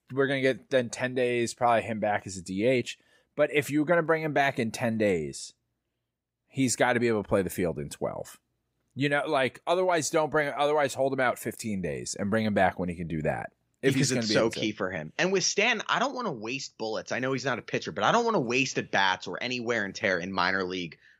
We're going to get then ten days, probably him back as a DH. But if you're going to bring him back in ten days, he's got to be able to play the field in twelve. You know, like otherwise, don't bring. Otherwise, hold him out fifteen days and bring him back when he can do that. If because he's it's gonna so be key to. for him. And with Stan, I don't want to waste bullets. I know he's not a pitcher, but I don't want to waste at bats or any wear and tear in minor league